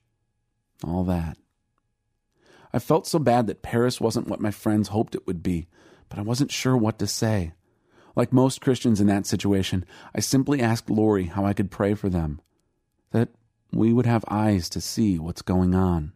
all that. I felt so bad that Paris wasn't what my friends hoped it would be, but I wasn't sure what to say. Like most Christians in that situation, I simply asked Lori how I could pray for them, that we would have eyes to see what's going on.